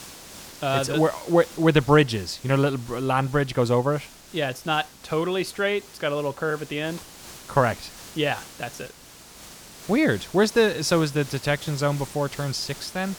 uh, the- where the bridges you know the little land bridge goes over it yeah it's not totally straight it's got a little curve at the end correct yeah that's it weird where's the so is the detection zone before turn six then